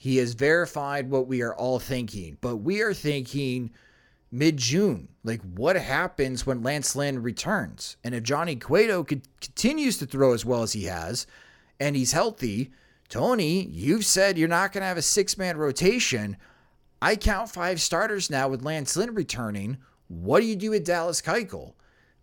he has verified what we are all thinking, but we are thinking. Mid June, like what happens when Lance Lynn returns, and if Johnny Cueto could, continues to throw as well as he has, and he's healthy, Tony, you've said you're not going to have a six-man rotation. I count five starters now with Lance Lynn returning. What do you do with Dallas Keuchel?